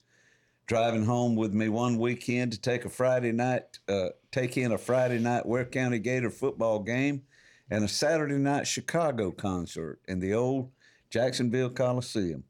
Driving home with me one weekend to take a Friday night, uh, take in a Friday night Ware County Gator football game, and a Saturday night Chicago concert in the old Jacksonville Coliseum.